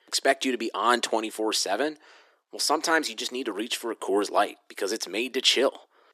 expect you to be on 24 7. Well, sometimes you just need to reach for a Coors Light because it's made to chill.